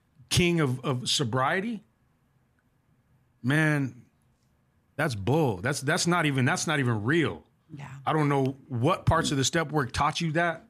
king of of sobriety? Man, that's bull. That's that's not even that's not even real. Yeah. I don't know what parts of the step work taught you that.